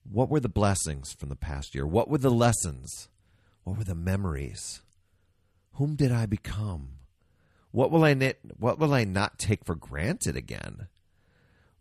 What were the blessings from the past year? What were the lessons? Over the memories. Whom did I become? What will I, what will I not take for granted again?